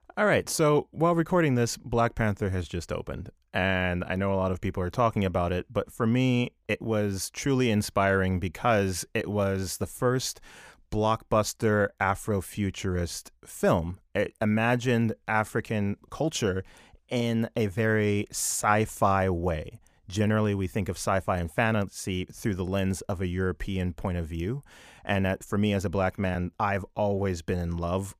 All right. So, while recording this, Black Panther has just opened. And I know a lot of people are talking about it. But for me, it was truly inspiring because it was the first blockbuster Afrofuturist film. It imagined African culture in a very sci fi way. Generally, we think of sci fi and fantasy through the lens of a European point of view. And that for me as a black man, I've always been in love